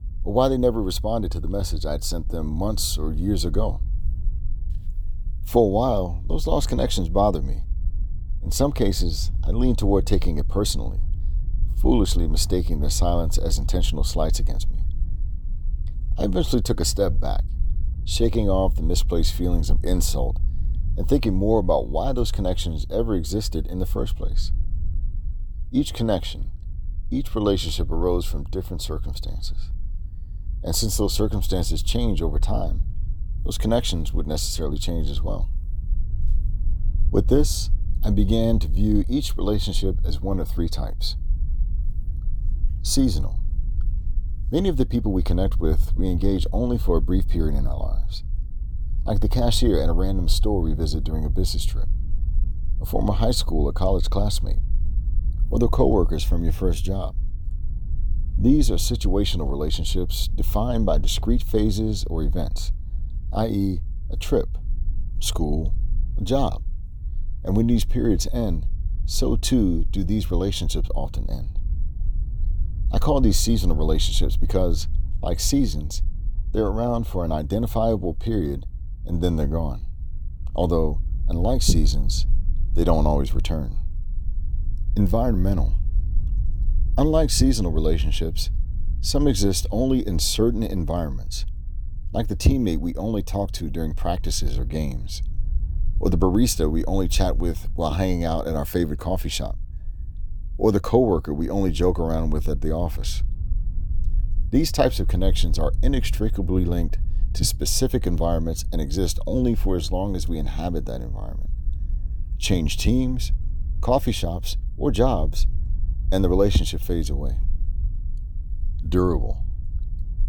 or why they never responded to the message I'd sent them months or years ago. For a while, those lost connections bothered me. In some cases, I leaned toward taking it personally, foolishly mistaking their silence as intentional slights against me. I eventually took a step back, shaking off the misplaced feelings of insult and thinking more about why those connections ever existed in the first place. Each connection, each relationship arose from different circumstances. And since those circumstances change over time, those connections would necessarily change as well. With this, I began to view each relationship as one of three types. Seasonal. Many of the people we connect with, we engage only for a brief period in our lives, like the cashier at a random store we visit during a business trip, a former high school or college classmate, or the coworkers from your first job. These are situational relationships defined by discrete phases or events i.e., a trip, school, a job. And when these periods end, so too do these relationships often end. I call these seasonal relationships because, like seasons, they're around for an identifiable period and then they're gone. Although, unlike seasons, they don't always return. Environmental. Unlike seasonal relationships, some exist only in certain environments like the teammate we only talk to during practices or games or the barista we only chat with while hanging out at our favorite coffee shop or the coworker we only joke around with at the office. these types of connections are inextricably linked to specific environments and exist only for as long as we inhabit that environment change teams coffee shops or jobs and the relationship fades away durable.